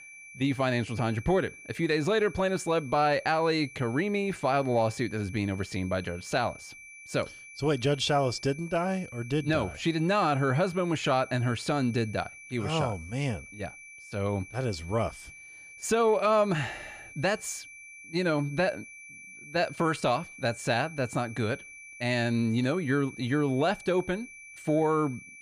The Financial Times reported a few days later. Plaintiffs led by Ali Karimi filed a lawsuit that is being overseen by Judge Salas. So, so wait, Judge Salas didn't die or did no, die? she did not. Her husband was shot, and her son did die. He was oh, shot. Oh man, yeah. So that is rough. So um, that's, you know, that, that first off, that's sad. That's not good. And, you know, you're, you're left open for